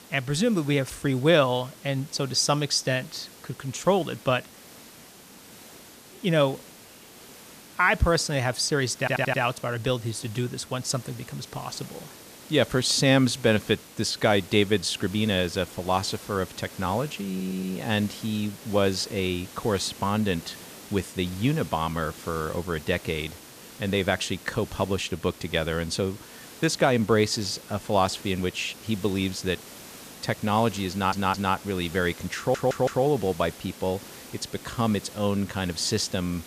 and presumably we have free will, and so to some extent could control it. But, you know, I personally have serious doubts about our abilities to do this once something becomes possible. Yeah, for Sam's benefit, this guy, David Scribina, is a philosopher of technology, and he was a correspondent with the Unabomber for over a decade, and they've actually co published a book together. And so this guy embraces a philosophy in which he believes that technology is not really very controllable by people. It's become its own kind of system